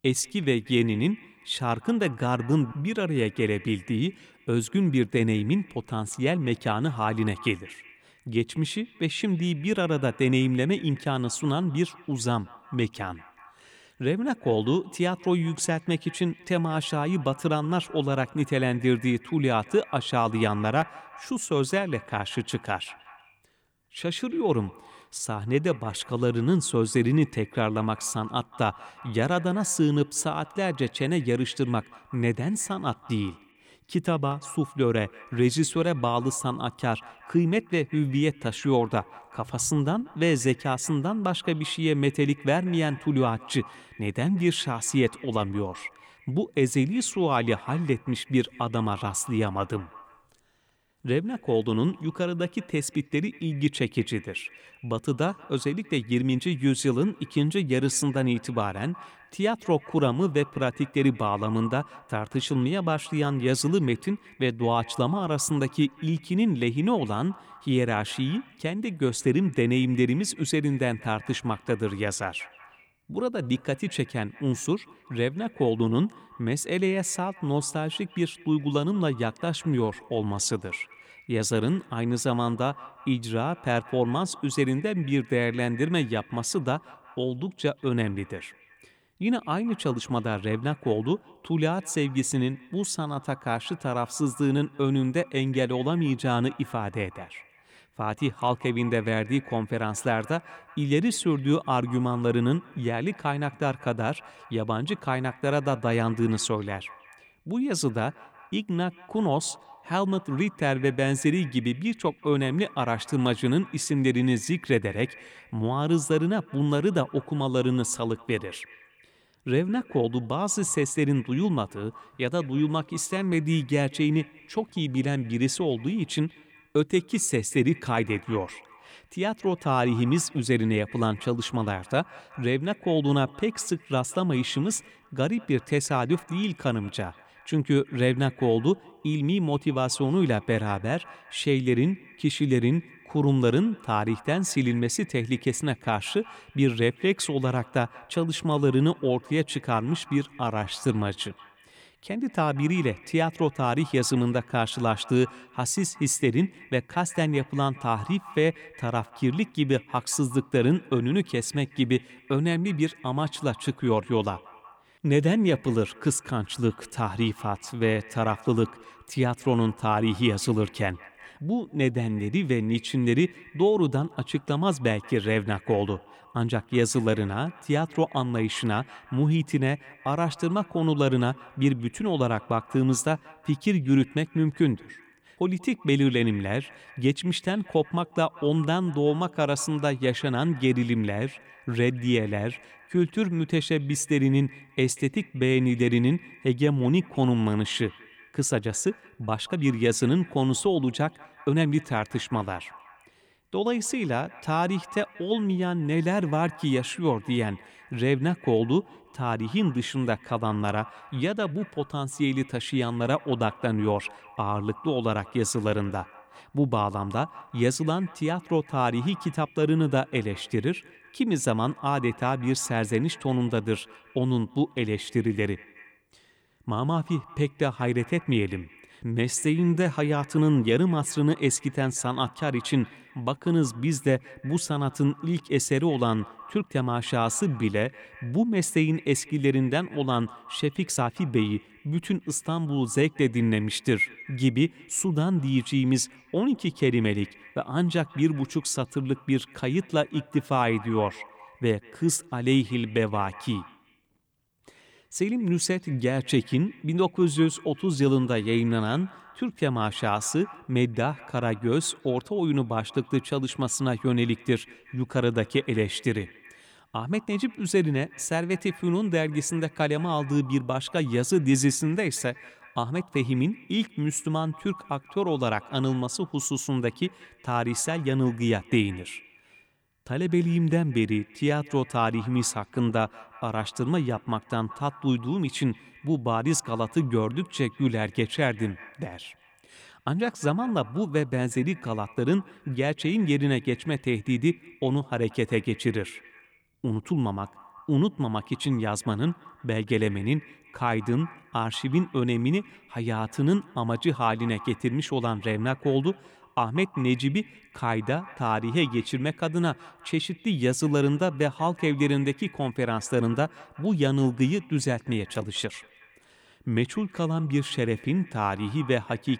eski ve yeninin, şarkın ve garbın bir araya gelebildiği özgün bir deneyimin potansiyel mekanı haline gelir. Geçmişi ve şimdiyi bir arada deneyimleme imkanı sunan bir uzam mekan. Revnak olduğu tiyatroyu yükseltmek için tema aşağıyı batıranlar olarak nitelendirdiği tuliyatı aşağılayanlara şu sözlerle karşı çıkar. Şaşırıyorum. Sahnede başkalarının sözlerini tekrarlamak sanatta, yaradana sığınıp saatlerce çene yarıştırmak neden sanat değil? Kitaba, suflöre, rejisöre bağlı sanatkar kıymet ve hüviyet taşıyor da kafasından ve zekasından başka bir şeye metelik vermeyen tuluatçı neden bir şahsiyet olamıyor? Bu ezeli suali halletmiş bir adama rastlayamadım. Revnakoğlu'nun yukarıdaki tespitleri ilgi çekicidir. Batı'da özellikle 20. yüzyılın ikinci yarısından itibaren tiyatro kuramı ve pratikleri bağlamında tartışılmaya başlayan yazılı metin ve doğaçlama arasındaki ilkinin lehine olan hiyerarşiyi kendi gösterim deneyimlerimiz üzerinden tartışmaktadır yazar. Burada dikkati çeken unsur Revnakoğlu'nun meseleye salt nostaljik bir duygulanımla yaklaşmıyor olmasıdır. Yazarın aynı zamanda icra performans üzerinden bir değerlendirme yapması da oldukça önemlidir. Yine aynı çalışmada Revnakoğlu, Tulaat Sevgisi'nin bu sanata karşı tarafsızlığının önünde engel olamayacağını ifade eder. Fatih Halk Evi'nde verdiği konferanslarda ileri sürdüğü argümanlarının yerli kaynaklar kadar yabancı kaynaklara da dayandığını söyler. Bu yazıda Igna Kunos, Helmut Ritter ve benzeri gibi birçok önemli araştırmacının isimlerini zikrederek muarızlarına bunları da okumalarını salık verir. Revnakoğlu bazı seslerin duyulmadığı ya da duyulmak istenmediği gerçeğini çok iyi bilen birisi olduğu için öteki sesleri kaydediyor. Tiyatro tarihimiz üzerine yapılan çalışmalarda Revnak olduğuna pek sık rastlamayışımız garip bir tesadüf değil kanımca. Çünkü Revnak oldu ilmi motivasyonuyla beraber şeylerin, kişilerin, kurumların tarihten silinmesi tehlikesine karşı bir refleks olarak da çalışmalarını ortaya çıkarmış bir araştırmacı kendi tabiriyle tiyatro tarih yazımında karşılaştığı hassiz hislerin ve kasten yapılan tahrif ve tarafkirlik gibi haksızlıkların önünü kesmek gibi önemli bir amaçla çıkıyor yola. Neden yapılır kıskançlık, tahrifat ve taraflılık tiyatronun tarihi yazılırken? Bu nedenleri ve niçinleri doğrudan açıklamaz belki Revnak oldu. Ancak yazılarına, tiyatro anlayışına, muhitine, araştırma konularına bir bütün olarak baktığımızda fikir yürütmek mümkündür. Politik belirlenimler, geçmişten kopmakla ondan doğmak arasında yaşanan gerilimler, reddiyeler, kültür müteşebbislerinin estetik beğenilerinin hegemonik konumlanışı, kısacası başka bir yazının konusu olacak önemli tartışmalar. Dolayısıyla tarihte olmayan neler var ki yaşıyor diyen Revnakoğlu tarihin dışında kalanlara ya da bu potansiyeli taşıyanlara odaklanıyor ağırlıklı olarak yazılarında. Bu bağlamda yazılan tiyatro tarihi kitaplarını da eleştirir, kimi zaman adeta bir serzeniş tonundadır onun bu eleştirileri. Mamafi pek de hayret etmeyelim. Mesleğinde hayatının yarım asrını eskiten sanatkar için bakınız biz de bu sanatın ilk eseri olan Türk temaşası bile bu mesleğin eskilerinden olan Şefik Safi Bey'i bütün İstanbul zevkle dinlemiştir gibi sudan diyeceğimiz 12 kelimelik ve ancak bir buçuk satırlık bir kayıtla iktifa ediyor ve kız aleyhil bevaki. Selim Nusret Gerçek'in 1930 yılında yayınlanan "Türkiye maşası Meddah Karagöz Orta Oyunu başlıklı çalışmasına yöneliktir yukarıdaki eleştiri. Ahmet Necip üzerine Servet-i Fünun dergisinde kaleme aldığı bir başka yazı dizisinde ise Ahmet Fehim'in ilk Müslüman Türk aktör olarak anılması hususundaki tarihsel yanılgıya değinir. Talebeliğimden beri tiyatro tarihimiz hakkında araştırma yapmaktan tat duyduğum için bu bariz galatı gördükçe güler geçerdim der. Ancak zamanla bu ve benzeri galatların gerçeğin yerine geçme tehdidi onu harekete geçirir. Unutulmamak unutmamak için yazmanın, belgelemenin, kaydın, arşivin önemini hayatının amacı haline getirmiş olan Revnak oldu. Ahmet Necibi kayda tarihe geçirmek adına çeşitli yazılarında ve halk evlerindeki konferanslarında bu yanılgıyı düzeltmeye çalışır. Meçhul kalan bir şerefin tarihi ve